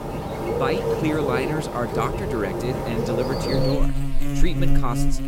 Bite clear liners are doctor directed and delivered to your door. Treatment costs